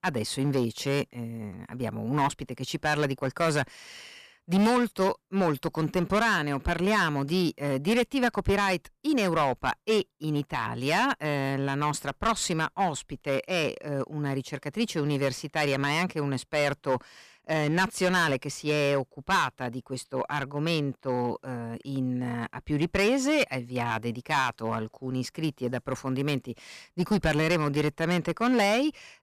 Adesso invece eh, abbiamo un ospite che ci parla di qualcosa di molto molto contemporaneo, parliamo di eh, direttiva copyright in Europa e in Italia, eh, la nostra prossima ospite è eh, una ricercatrice universitaria ma è anche un esperto. Eh, nazionale che si è occupata di questo argomento eh, in, a più riprese e vi ha dedicato alcuni scritti ed approfondimenti di cui parleremo direttamente con lei.